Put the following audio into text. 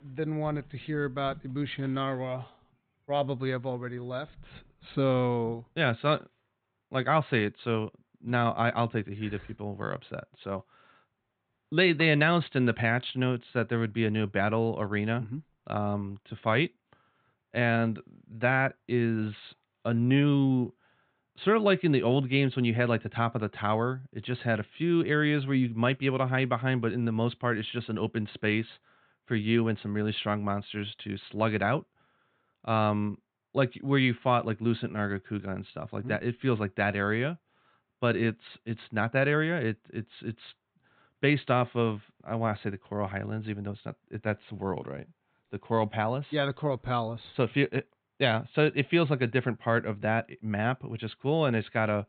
didn't want to hear about Ibushi and Narwa probably have already left. So, yeah. So, like, I'll say it. So now I, I'll take the heat if people were upset. So they, they announced in the patch notes that there would be a new battle arena mm-hmm. um, to fight. And that is a new sort of like in the old games when you had like the top of the tower it just had a few areas where you might be able to hide behind but in the most part it's just an open space for you and some really strong monsters to slug it out um like where you fought like lucent nargacuga and stuff like that it feels like that area but it's it's not that area it's it's it's based off of i want to say the coral highlands even though it's not that's the world right the coral palace yeah the coral palace so if you it, yeah, so it feels like a different part of that map, which is cool, and it's got a